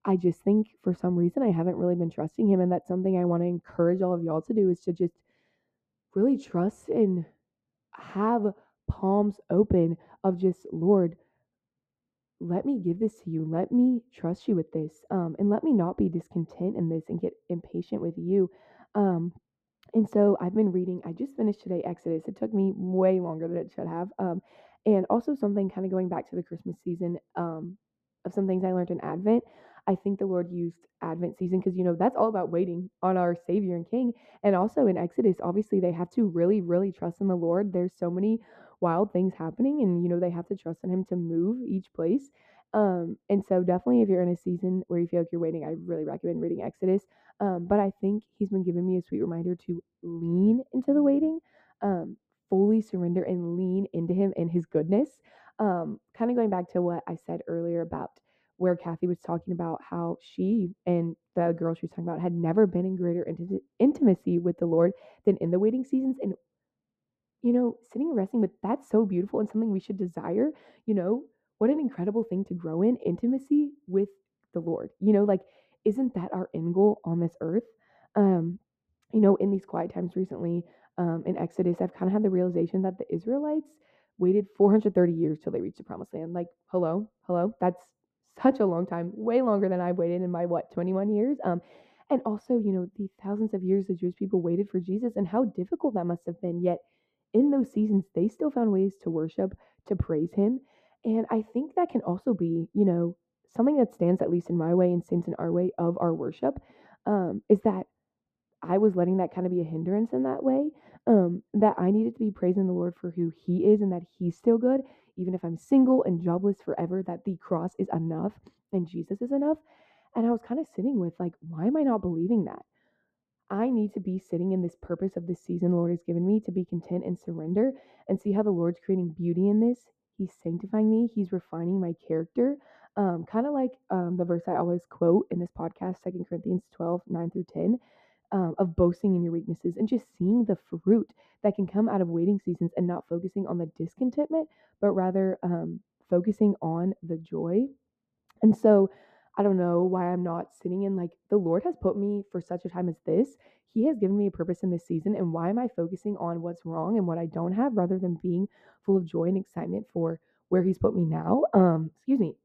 I just think for some reason I haven't really been trusting Him. And that's something I want to encourage all of y'all to do is to just really trust and have palms open of just, Lord. Let me give this to you. Let me trust you with this. Um, and let me not be discontent in this and get impatient with you. Um, and so I've been reading, I just finished today Exodus. It took me way longer than it should have. Um, and also something kind of going back to the Christmas season. Um, some things i learned in advent i think the lord used advent season because you know that's all about waiting on our savior and king and also in exodus obviously they have to really really trust in the lord there's so many wild things happening and you know they have to trust in him to move each place um and so definitely if you're in a season where you feel like you're waiting i really recommend reading exodus um, but i think he's been giving me a sweet reminder to lean into the waiting um fully surrender and lean into him and his goodness. Um, kind of going back to what I said earlier about where Kathy was talking about how she and the girl she was talking about had never been in greater inti- intimacy with the Lord than in the waiting seasons. And, you know, sitting and resting, but that's so beautiful and something we should desire. You know, what an incredible thing to grow in intimacy with the Lord. You know, like, isn't that our end goal on this earth? Um you know, in these quiet times recently, um, in Exodus, I've kind of had the realization that the Israelites waited 430 years till they reached the promised land. Like, hello, hello, that's such a long time, way longer than I've waited in my what, 21 years. um And also, you know, the thousands of years the Jewish people waited for Jesus and how difficult that must have been. Yet, in those seasons, they still found ways to worship, to praise Him. And I think that can also be, you know, something that stands at least in my way and since in our way of our worship, um, is that. I was letting that kind of be a hindrance in that way. Um, that I needed to be praising the Lord for who he is and that he's still good, even if I'm single and jobless forever, that the cross is enough and Jesus is enough. And I was kind of sitting with, like, why am I not believing that? I need to be sitting in this purpose of this season the Lord has given me to be content and surrender and see how the Lord's creating beauty in this. He's sanctifying me. He's refining my character. Um, kind of like um, the verse I always quote in this podcast, 2 Corinthians 12, 9 through 10, um, of boasting in your weaknesses and just seeing the fruit that can come out of waiting seasons and not focusing on the discontentment, but rather um, focusing on the joy. And so I don't know why I'm not sitting in like the Lord has put me for such a time as this. He has given me a purpose in this season and why am I focusing on what's wrong and what I don't have rather than being full of joy and excitement for where he's put me now. Um excuse me.